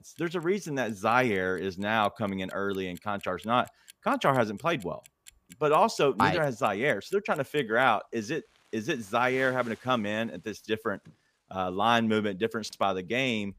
there's a reason that zaire is now coming in early and conchar's not conchar hasn't played well but also I, neither has zaire so they're trying to figure out is it is it zaire having to come in at this different uh, line movement different spot of the game